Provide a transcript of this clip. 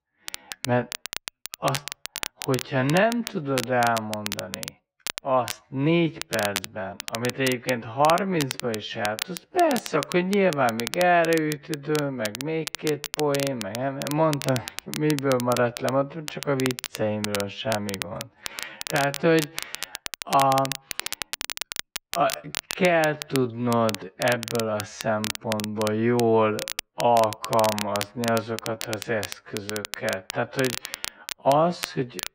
Mert azt, hogyha nem tudod elmondani azt négy percben, amit egyébként harmincban is átszodsz, persze, akkor nyilván még idő, meg még két poém, meg mondtam, miből maradt mondtam, csak a vicceimről semmi gond. Tehát, hogy a, a, kell tudnod ebből a szempontból jól alkalmazni, azokat az eszközöket. Tehát, hogy az, hogy